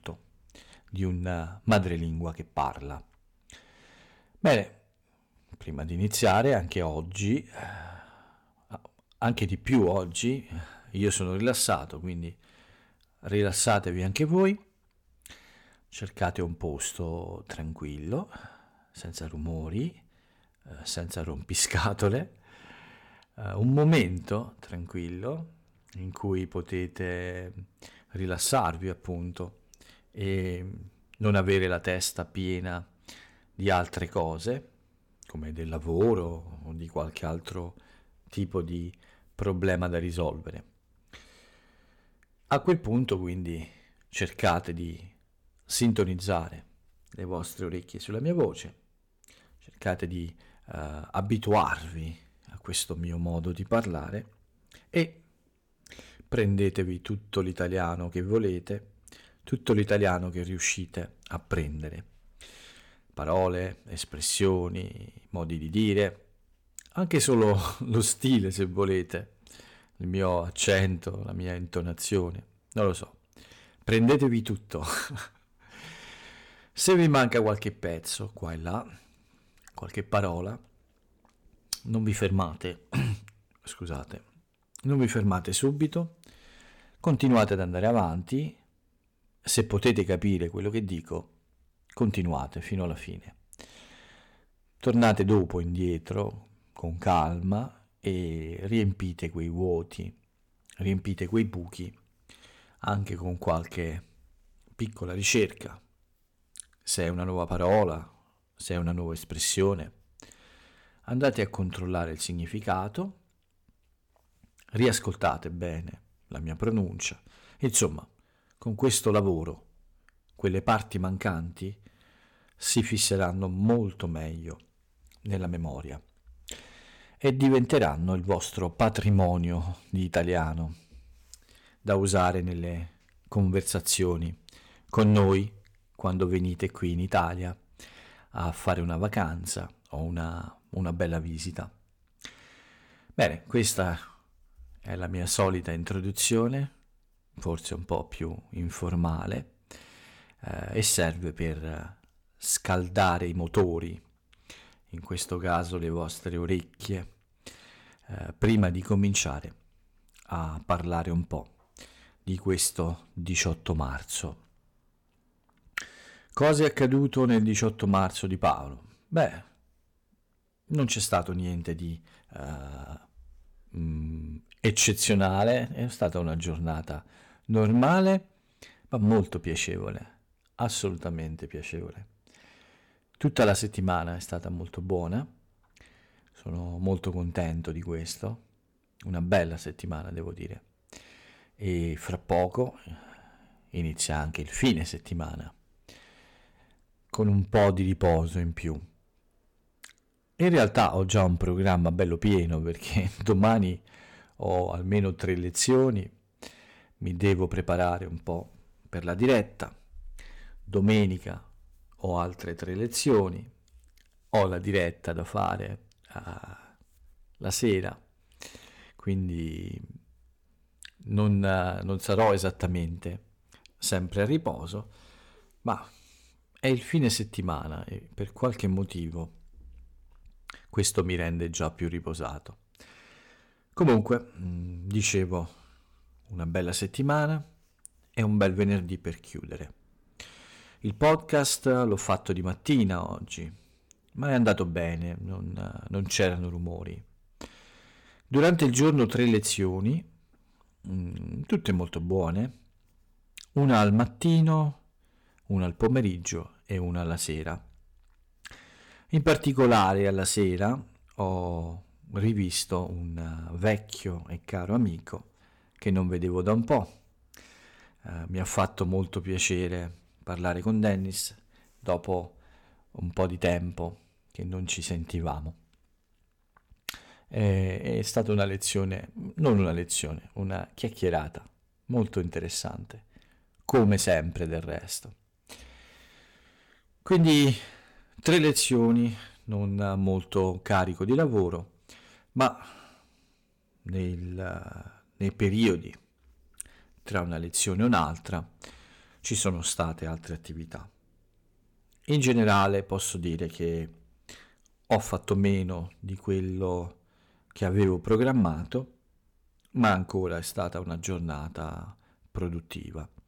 di una madrelingua che parla. Bene, prima di iniziare, anche oggi, anche di più oggi, io sono rilassato, quindi rilassatevi anche voi, cercate un posto tranquillo, senza rumori, senza rompiscatole, un momento tranquillo in cui potete rilassarvi appunto e non avere la testa piena. Di altre cose, come del lavoro, o di qualche altro tipo di problema da risolvere. A quel punto, quindi cercate di sintonizzare le vostre orecchie sulla mia voce, cercate di eh, abituarvi a questo mio modo di parlare e prendetevi tutto l'italiano che volete, tutto l'italiano che riuscite a prendere. Parole, espressioni, modi di dire, anche solo lo stile se volete, il mio accento, la mia intonazione, non lo so, prendetevi tutto. se vi manca qualche pezzo qua e là, qualche parola, non vi fermate, scusate, non vi fermate subito, continuate ad andare avanti, se potete capire quello che dico... Continuate fino alla fine. Tornate dopo indietro con calma e riempite quei vuoti, riempite quei buchi, anche con qualche piccola ricerca, se è una nuova parola, se è una nuova espressione. Andate a controllare il significato, riascoltate bene la mia pronuncia. E, insomma, con questo lavoro, quelle parti mancanti, si fisseranno molto meglio nella memoria e diventeranno il vostro patrimonio di italiano da usare nelle conversazioni con noi quando venite qui in Italia a fare una vacanza o una, una bella visita. Bene, questa è la mia solita introduzione, forse un po' più informale, eh, e serve per scaldare i motori, in questo caso le vostre orecchie, eh, prima di cominciare a parlare un po' di questo 18 marzo. Cosa è accaduto nel 18 marzo di Paolo? Beh, non c'è stato niente di uh, mh, eccezionale, è stata una giornata normale, ma molto piacevole, assolutamente piacevole. Tutta la settimana è stata molto buona, sono molto contento di questo, una bella settimana devo dire e fra poco inizia anche il fine settimana con un po' di riposo in più. In realtà ho già un programma bello pieno perché domani ho almeno tre lezioni, mi devo preparare un po' per la diretta, domenica... Ho altre tre lezioni. Ho la diretta da fare uh, la sera, quindi non, uh, non sarò esattamente sempre a riposo. Ma è il fine settimana e per qualche motivo questo mi rende già più riposato. Comunque, mh, dicevo, una bella settimana e un bel venerdì per chiudere. Il podcast l'ho fatto di mattina oggi, ma è andato bene, non, non c'erano rumori. Durante il giorno tre lezioni, tutte molto buone, una al mattino, una al pomeriggio e una alla sera. In particolare alla sera ho rivisto un vecchio e caro amico che non vedevo da un po'. Mi ha fatto molto piacere parlare con Dennis dopo un po' di tempo che non ci sentivamo. È, è stata una lezione, non una lezione, una chiacchierata molto interessante, come sempre del resto. Quindi tre lezioni, non molto carico di lavoro, ma nel, nei periodi tra una lezione e un'altra, ci sono state altre attività. In generale posso dire che ho fatto meno di quello che avevo programmato, ma ancora è stata una giornata produttiva.